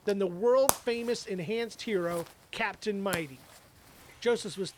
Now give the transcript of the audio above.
than the world famous enhanced hero, Captain Mighty. Joseph was